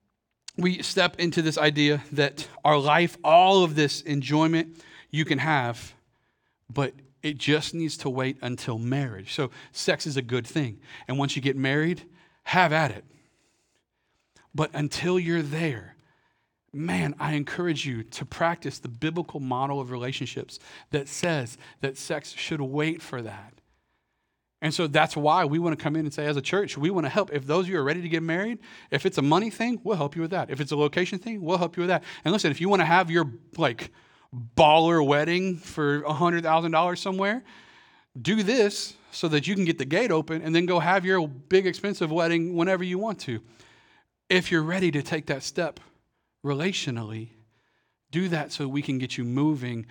we step into this idea that our life, all of this enjoyment you can have, but. It just needs to wait until marriage. So, sex is a good thing. And once you get married, have at it. But until you're there, man, I encourage you to practice the biblical model of relationships that says that sex should wait for that. And so, that's why we want to come in and say, as a church, we want to help. If those of you are ready to get married, if it's a money thing, we'll help you with that. If it's a location thing, we'll help you with that. And listen, if you want to have your, like, Baller wedding for a hundred thousand dollars somewhere. Do this so that you can get the gate open, and then go have your big expensive wedding whenever you want to. If you're ready to take that step relationally, do that so we can get you moving